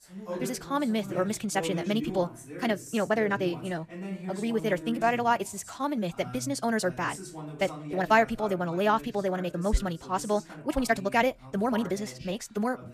There's this common myth or misconception that many people kind of, you know, whether or not they, you know, agree with it or think about it a lot it's this common myth that business owners are bad that they want to fire people they want to lay off people they want to make the most money possible which when you start to look at it the more money the business makes the more